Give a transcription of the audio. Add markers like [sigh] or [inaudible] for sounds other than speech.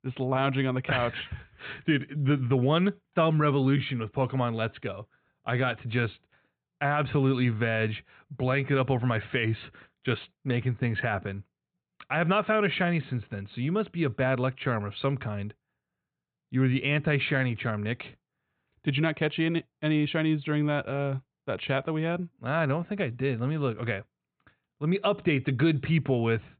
Just lounging on the couch, [laughs] dude. The the one thumb revolution with Pokemon Let's Go, I got to just absolutely veg, blanket up over my face, just making things happen. I have not found a shiny since then, so you must be a bad luck charm of some kind. You were the anti shiny charm, Nick. Did you not catch any any shinies during that uh, that chat that we had? I don't think I did. Let me look. Okay, let me update the good people with